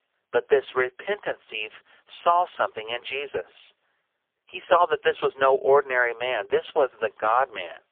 But this repentant thief saw something in Jesus. He saw that this was no ordinary man. This was the God man.